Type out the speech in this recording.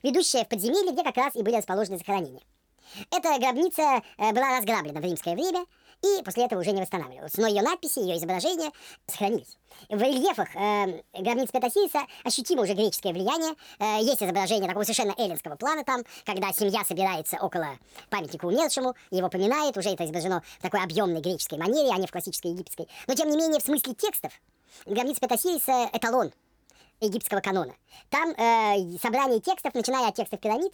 ведущее в подземелье, где как раз и были расположены захоронения. Эта гробница была разграблена в римское время и после этого уже не восстанавливалась. Но ее надписи, ее изображения сохранились. В рельефах... Гробница Петосириса ощутимо уже греческое влияние. Есть изображение такого совершенно эллинского плана, там, когда семья собирается около памятника умершему, его поминает, уже это изображено в такой объемной греческой манере, а не в классической египетской. Но тем не менее, в смысле текстов: гробница пятосириса эталон египетского канона. Там э, собрание текстов, начиная от текстов пирамид